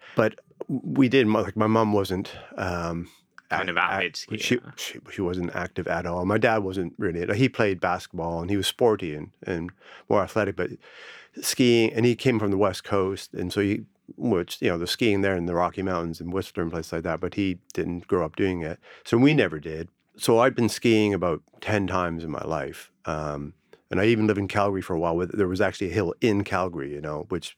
but we didn't, like my mom wasn't- um, Kind at, of active skiing. She, huh? she, she wasn't active at all. My dad wasn't really, he played basketball and he was sporty and, and more athletic, but skiing, and he came from the West Coast. And so he, which, you know, the skiing there in the Rocky Mountains and Whistler and places like that, but he didn't grow up doing it. So we never did. So I'd been skiing about ten times in my life, um, and I even lived in Calgary for a while. Where there was actually a hill in Calgary, you know, which